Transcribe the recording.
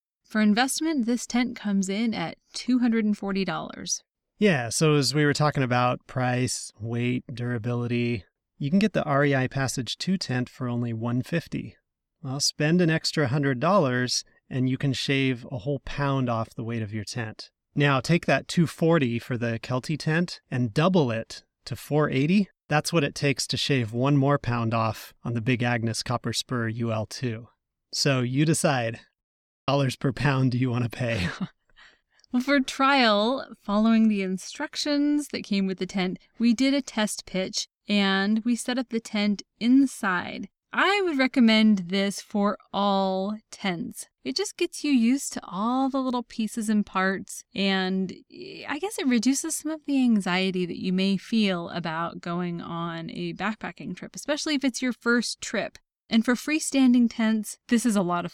For investment, this tent comes in at two hundred and forty dollars. Yeah. So as we were talking about price, weight, durability, you can get the REI Passage Two tent for only one fifty. Well, spend an extra hundred dollars, and you can shave a whole pound off the weight of your tent. Now take that two forty for the Kelty tent and double it to four eighty. That's what it takes to shave one more pound off on the Big Agnes Copper Spur UL2. So you decide dollars per pound do you want to pay? well, for trial, following the instructions that came with the tent, we did a test pitch and we set up the tent inside. I would recommend this for all tents. It just gets you used to all the little pieces and parts, and I guess it reduces some of the anxiety that you may feel about going on a backpacking trip, especially if it's your first trip. And for freestanding tents, this is a lot of